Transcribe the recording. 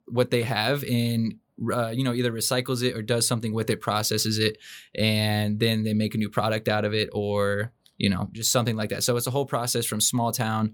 what they have and, uh, you know, either recycles it or does something with it, processes it, and then they make a new product out of it or. You know, just something like that. So it's a whole process from small town